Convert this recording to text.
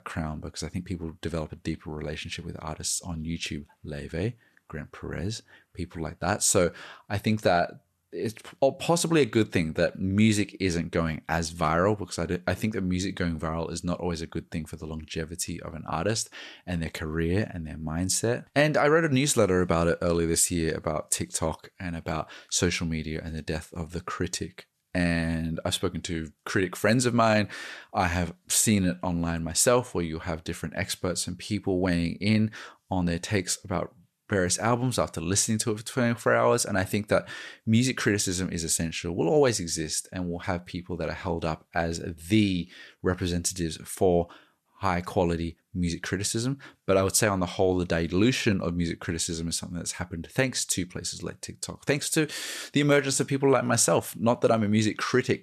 crown because i think people develop a deeper relationship with artists on youtube levé grant perez people like that so i think that it's possibly a good thing that music isn't going as viral because I, do, I think that music going viral is not always a good thing for the longevity of an artist and their career and their mindset and i wrote a newsletter about it earlier this year about tiktok and about social media and the death of the critic and i've spoken to critic friends of mine i have seen it online myself where you have different experts and people weighing in on their takes about various albums after listening to it for 24 hours and i think that music criticism is essential will always exist and we'll have people that are held up as the representatives for High quality music criticism. But I would say, on the whole, the dilution of music criticism is something that's happened thanks to places like TikTok, thanks to the emergence of people like myself. Not that I'm a music critic,